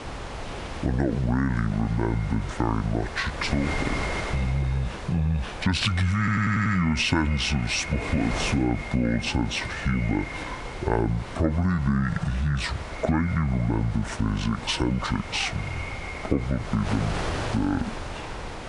well, not really remembered very much at all mm. Mm. just to give you a sense of smollett's uh, broad sense of humor um probably the he's greatly remembered for his eccentrics probably the the